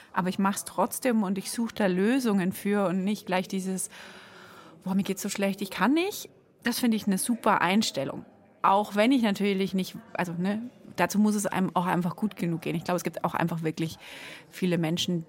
aber ich mache es trotzdem und ich suche da Lösungen für und nicht gleich dieses, wo mir geht es so schlecht, ich kann nicht. Das finde ich eine super Einstellung. Auch wenn ich natürlich nicht, also ne, dazu muss es einem auch einfach gut genug gehen. Ich glaube, es gibt auch einfach wirklich viele Menschen,